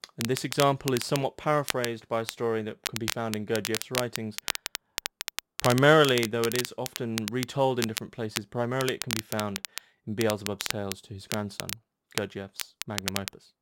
And this example is somewhat paraphrased by a story that can be found in Gurdjieff's writings. Primarily, though it is often retold in different places, primarily it can be found in Beelzebub's tales to his grandson, Gurdjieff's magnum opus.